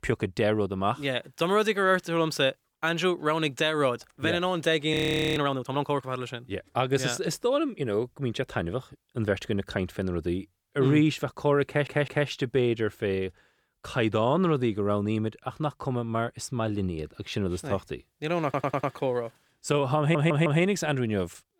de rodder ma. Ja, dan moet Andrew, roundig de rods, venin yeah. on de around the. Tomar on koruk parle shen. Yeah, agus is is thorim, you know, minchat hanivach, investigun e kain tvenrodi. Riish va korukesh te bader fe khaidan rodi igaroundiimet. Ach na komat mar ismaliniat akshinrodes thacti. Yeah. You don't know so, ham Andrew yof, na